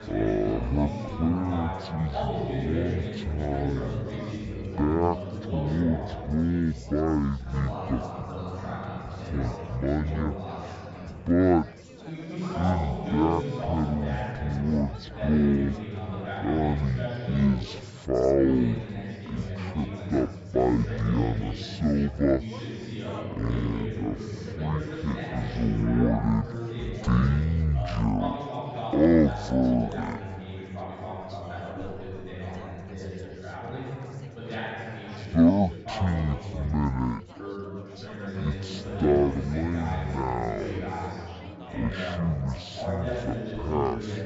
her clearance is one-timed back towards goal by Rita F- Fontemagna. But in backpedaling towards goal, Dani is fouled and tripped up by Diana Silva. And a free kick is awarded. Danger averted. 13th minute. It's Darlene now. As she receives a pass